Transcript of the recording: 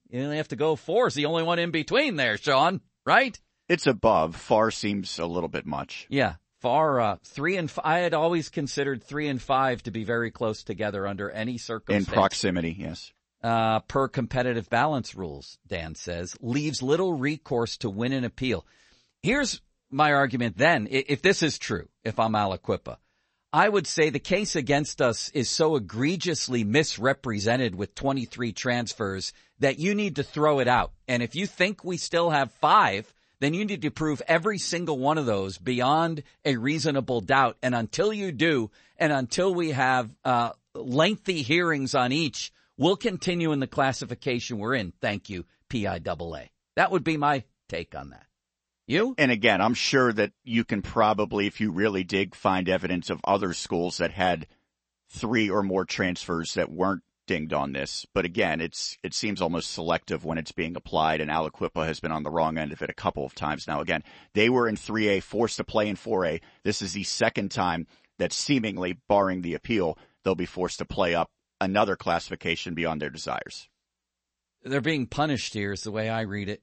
You only have to go four. Is the only one in between there, Sean? Right? It's above. Far seems a little bit much. Yeah. Far uh, three and f- I had always considered three and five to be very close together under any circumstance. In proximity, yes. Uh, per competitive balance rules, Dan says leaves little recourse to win an appeal. Here's my argument. Then, if this is true, if I'm Aliquippa. I would say the case against us is so egregiously misrepresented with 23 transfers that you need to throw it out. And if you think we still have five. Then you need to prove every single one of those beyond a reasonable doubt. And until you do, and until we have uh, lengthy hearings on each, we'll continue in the classification we're in. Thank you, PIAA. That would be my take on that. You? And again, I'm sure that you can probably, if you really dig, find evidence of other schools that had three or more transfers that weren't dinged on this. But again, it's it seems almost selective when it's being applied and alequipa has been on the wrong end of it a couple of times. Now again, they were in 3A, forced to play in 4A. This is the second time that seemingly barring the appeal, they'll be forced to play up another classification beyond their desires. They're being punished here is the way I read it,